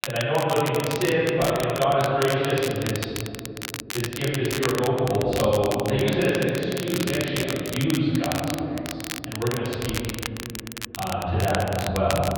and i know i'm living in sin but you know god is gracious and his his gift is irrevocable, so they use it as an excuse. They actually abuse God's grace. And we're going to speak uh, to that as well.